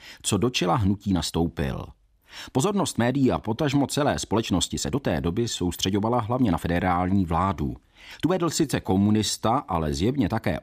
co do čela hnutí nastoupil. Pozornost médií a potažmo celé společnosti se do té doby soustředovala hlavně na federální vládu. Tu vedl sice komunista, ale zjevně také